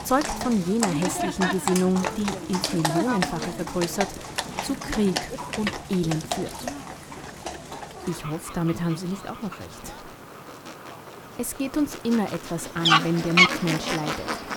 zeugt von jener hässlichen Gesinnung, die ins Millionenfache vergrößert, zu Krieg und Elend führt. Ich hoffe, damit haben Sie nicht auch noch recht. Es geht uns immer etwas an, wenn der Mitmensch leidet.